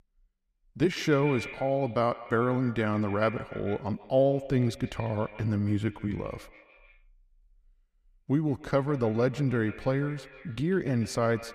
This show is all about barreling down the rabbit hole on all things guitar and the music we love. We will cover the legendary players, gear insights,